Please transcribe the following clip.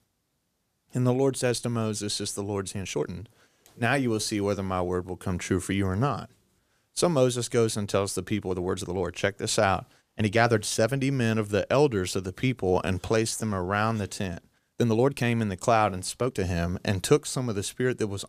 And the Lord says to Moses, Is the Lord's hand shortened? Now you will see whether my word will come true for you or not. So Moses goes and tells the people the words of the Lord. Check this out. And he gathered 70 men of the elders of the people and placed them around the tent. Then the Lord came in the cloud and spoke to him and took some of the spirit that was